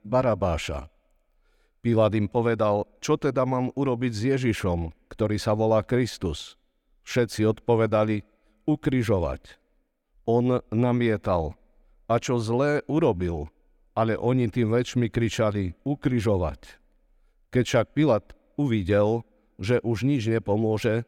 Barabáša. Pilát im povedal, čo teda mám urobiť s Ježišom, ktorý sa volá Kristus. Všetci odpovedali, ukrižovať. On namietal, a čo zlé urobil, ale oni tým väčšmi kričali ukrižovať. Keď však Pilat uvidel, že už nič nepomôže,